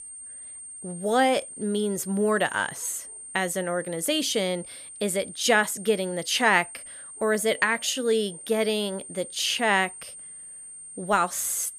what means more to us as an organization? Is it just getting the check, or is it actually getting the check while